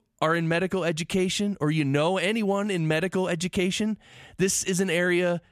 are in medical education or you know anyone in medical education, this is an area